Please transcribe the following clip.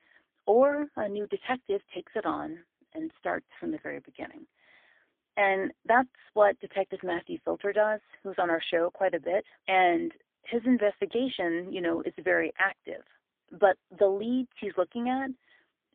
or a new detective takes it on and starts from the very beginning. And that's what Detective Matthew Filter does, who's on our show quite a bit. And his investigation, you know, is very active. But the leads he's looking at,